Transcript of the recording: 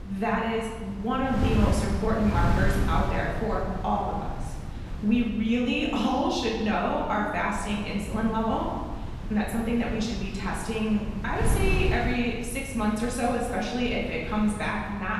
That is one of the most important markers out there for all of us. We really all should know our fasting insulin level. And that's something that we should be testing, I would say, every six months or so, especially if it comes back not